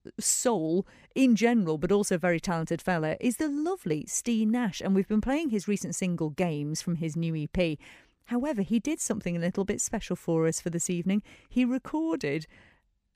soul in general but also a very talented fella is the lovely Ste nash and we've been playing his recent single games from his new ep however he did something a little bit special for us for this evening he recorded